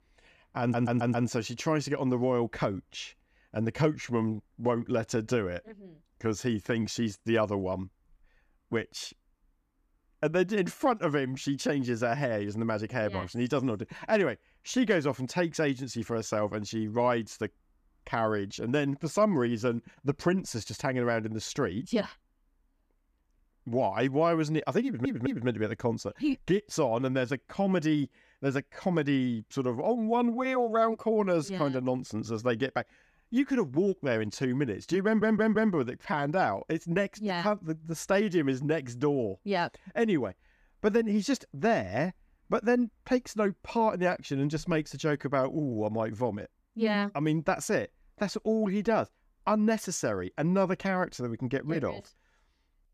and so she tries to get on the royal coach and the coachman won't let her do it because mm-hmm. he thinks she's the other one which and then in front of him she changes her hair using he the magic hair yes. box and he doesn't know do... anyway she goes off and takes agency for herself and she rides the carriage and then for some reason the prince is just hanging around in the street yeah why why wasn't he i think he was meant to be at the concert he gets on and there's a comedy there's a comedy sort of on one wheel round corners yeah. kind of nonsense as they get back you could have walked there in two minutes do you remember that it panned out it's next yeah. the, the stadium is next door yeah anyway but then he's just there but then takes no part in the action and just makes a joke about oh i might vomit yeah i mean that's it that's all he does unnecessary another character that we can get rid Good. of